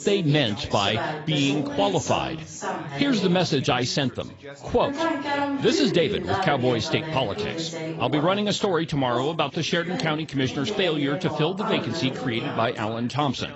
they meant by being qualified here's the message i sent them quote this is david with cowboy state politics i'll be running a story tomorrow about the sheridan county commissioners failure to fill the vacancy created by alan thompson